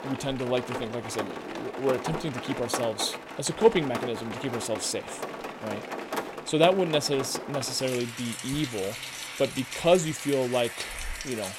we tend to like to think like I said we're, we're attempting to keep ourselves as a coping mechanism to keep ourselves safe, right? So that wouldn't necess- necessarily be evil, but because you feel like, you know,